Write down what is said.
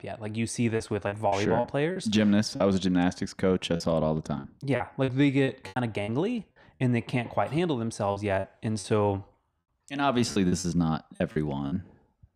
yet. Like, you see this with like volleyball sure. players, gymnasts. I was a gymnastics coach. I saw it all the time. Yeah. Like, they get kind of gangly and they can't quite handle themselves yet. And so, and obviously, this is not everyone.